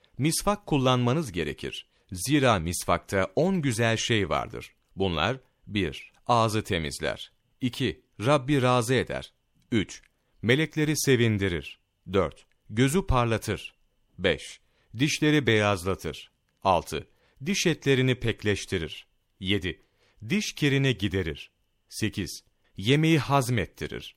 Misvak kullanmanız gerekir. Zira misvakta 10 güzel şey vardır. Bunlar: 1. Ağzı temizler. 2. Rabbi razı eder. 3. Melekleri sevindirir. 4. Gözü parlatır. 5. Dişleri beyazlatır. 6. Diş etlerini pekleştirir. 7. Diş kirine giderir. 8. Yemeği hazmettirir.